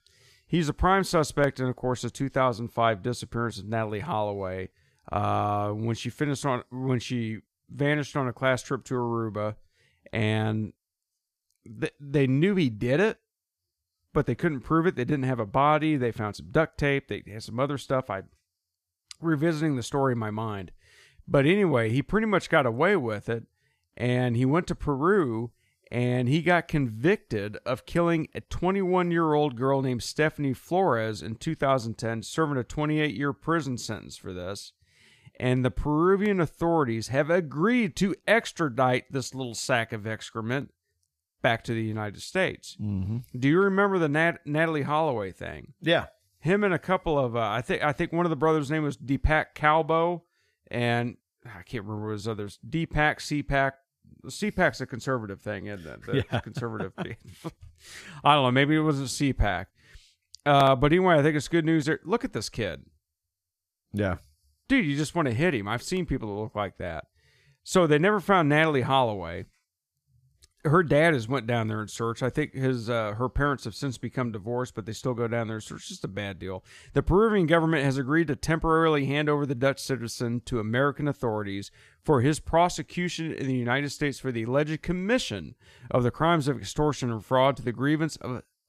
He's a prime suspect, in, of course, the two thousand five disappearance of Natalie Holloway, uh, when she finished on when she vanished on a class trip to Aruba, and th- they knew he did it, but they couldn't prove it. They didn't have a body. They found some duct tape. They had some other stuff. I revisiting the story in my mind, but anyway, he pretty much got away with it, and he went to Peru. And he got convicted of killing a 21 year old girl named Stephanie Flores in 2010, serving a 28 year prison sentence for this. And the Peruvian authorities have agreed to extradite this little sack of excrement back to the United States. Mm-hmm. Do you remember the Nat- Natalie Holloway thing? Yeah. Him and a couple of, uh, I think I think one of the brothers' name was Deepak Calbo, and I can't remember what his others, Deepak, CPAC the cpac's a conservative thing isn't it the yeah. conservative thing. i don't know maybe it was a cpac uh, but anyway i think it's good news that, look at this kid yeah dude you just want to hit him i've seen people that look like that so they never found natalie holloway her dad has went down there in search. I think his uh, her parents have since become divorced, but they still go down there. It's just a bad deal. The Peruvian government has agreed to temporarily hand over the Dutch citizen to American authorities for his prosecution in the United States for the alleged commission of the crimes of extortion and fraud to the grievance of